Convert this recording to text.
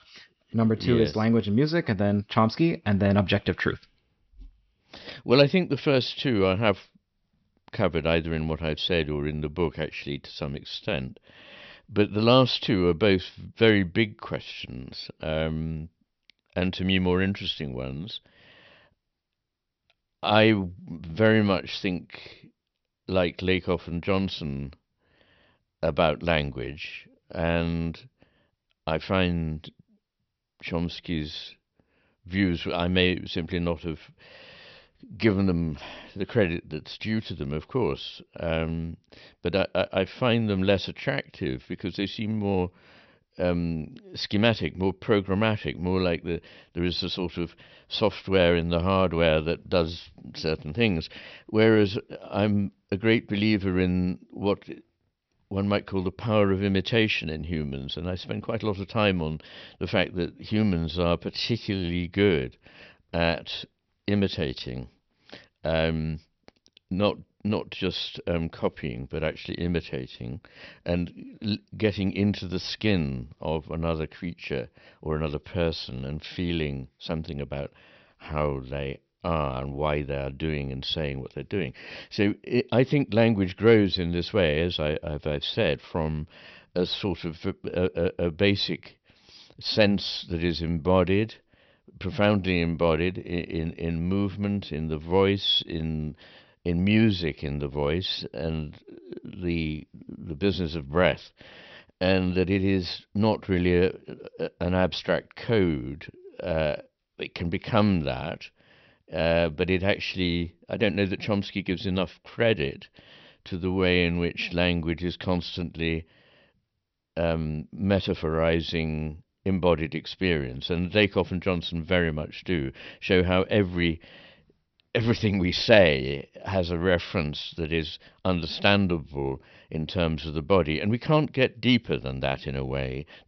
Number two yes. is language and music, and then Chomsky, and then objective truth. Well, I think the first two I have covered either in what I've said or in the book, actually to some extent. But the last two are both very big questions. Um and to me, more interesting ones. I very much think like Lakoff and Johnson about language, and I find Chomsky's views, I may simply not have given them the credit that's due to them, of course, um, but I, I find them less attractive because they seem more. Um, schematic, more programmatic, more like the there is a sort of software in the hardware that does certain things. Whereas I'm a great believer in what one might call the power of imitation in humans, and I spend quite a lot of time on the fact that humans are particularly good at imitating, um, not. Not just um, copying but actually imitating and l- getting into the skin of another creature or another person and feeling something about how they are and why they are doing and saying what they're doing. So it, I think language grows in this way, as I, I've, I've said, from a sort of a, a, a basic sense that is embodied, profoundly embodied in, in, in movement, in the voice, in in music, in the voice, and the the business of breath, and that it is not really a, a, an abstract code. Uh, it can become that, uh, but it actually—I don't know—that Chomsky gives enough credit to the way in which language is constantly um, metaphorizing embodied experience. And Lakoff and Johnson very much do show how every. Everything we say has a reference that is understandable in terms of the body. And we can't get deeper than that in a way,